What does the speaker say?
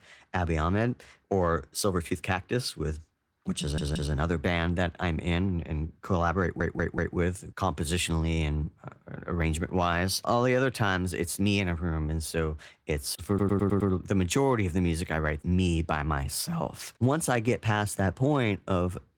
Abby Ahmed or Silvertooth Cactus with which is another band that I'm in and collaborate with compositionally and arrangement wise. All the other times it's me in a room. And so it's for the majority of the music I write me by myself. Once I get past that point of